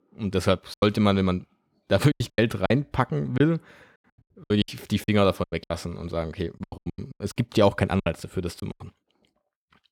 und deshalb sollte man wenn man da wirklich Geld reinpacken will würde ich die Finger davon weglassen und sagen okay warum es gibt ja auch keinen Anreiz dafür das zu machen